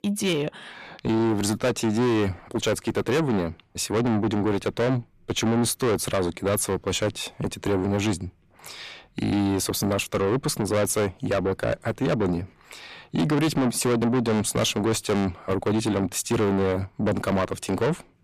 идею. И в результате идеи получаются какие-то требования. Сегодня мы будем говорить о том, почему не стоит сразу кидаться воплощать эти требования в жизнь. И, собственно, наш второй выпуск называется «Яблоко от яблони». И говорить мы сегодня будем с нашим гостем, руководителем тестирования банкоматов «Тинькофф».